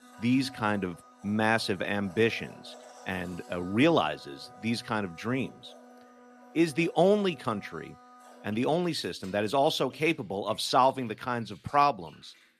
these kind of massive ambitions and uh, realizes these kind of dreams is the only country and the only system that is also capable of solving the kinds of problems